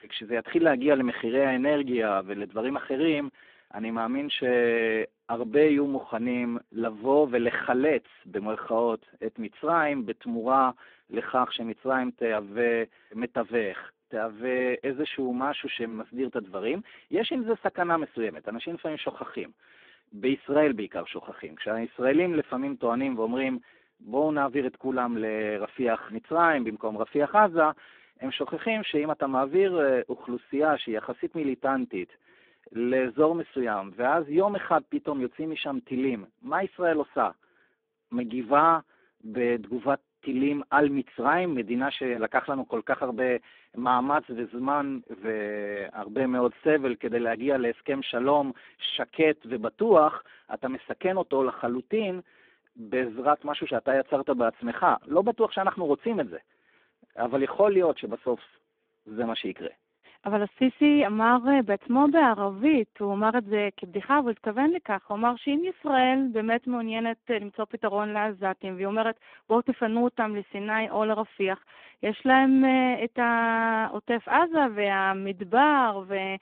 כשזה יתחיל להגיע למחירי האנרגיה ולדברים אחרים, אני מאמין ש... הרבה יהיו מוכנים לבוא ולחלץ במרכאות את מצרים בתמורה לכך שמצרים תהווה מתווך, תהווה איזשהו משהו שמסדיר את הדברים. יש עם זה סכנה מסוימת, אנשים לפעמים שוכחים. בישראל בעיקר שוכחים. כשהישראלים לפעמים טוענים ואומרים, בואו נעביר את כולם לרפיח מצרים במקום רפיח עזה, הם שוכחים שאם אתה מעביר אוכלוסייה שהיא יחסית מיליטנטית, לאזור מסוים, ואז יום אחד פתאום יוצאים משם טילים. מה ישראל עושה? מגיבה בתגובת טילים על מצרים, מדינה שלקח לנו כל כך הרבה מאמץ וזמן והרבה מאוד סבל כדי להגיע להסכם שלום, שקט ובטוח, אתה מסכן אותו לחלוטין בעזרת משהו שאתה יצרת בעצמך. לא בטוח שאנחנו רוצים את זה, אבל יכול להיות שבסוף זה מה שיקרה. אבל הסיסי אמר בעצמו בערבית, הוא אמר את זה כבדיחה, אבל התכוון לכך, הוא אמר שאם ישראל באמת מעוניינת למצוא פתרון לעזתים, והיא אומרת, בואו תפנו אותם לסיני או לרפיח, יש להם uh, את העוטף עזה והמדבר, ו...